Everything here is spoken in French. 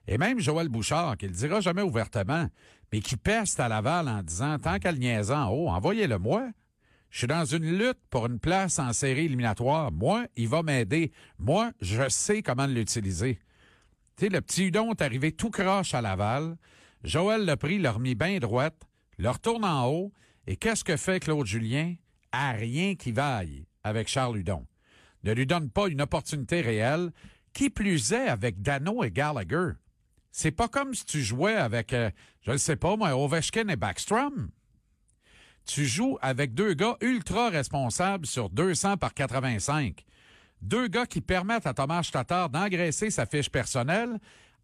Et même Joël Bouchard, qui ne le dira jamais ouvertement, mais qui peste à Laval en disant, tant qu'elle niaise en haut, envoyez-le-moi. Je suis dans une lutte pour une place en série éliminatoire. Moi, il va m'aider. Moi, je sais comment l'utiliser. T'sais, le petit Hudon est arrivé tout croche à l'aval. Joël prit leur mit bien droite, le retourne en haut. Et qu'est-ce que fait Claude Julien? À rien qui vaille avec Charles Hudon. Ne lui donne pas une opportunité réelle. Qui plus est avec Dano et Gallagher? C'est pas comme si tu jouais avec euh, je ne sais pas, moi, Ovechkin et Backstrom. Tu joues avec deux gars ultra responsables sur 200 par 85. Deux gars qui permettent à Thomas Tatar d'engraisser sa fiche personnelle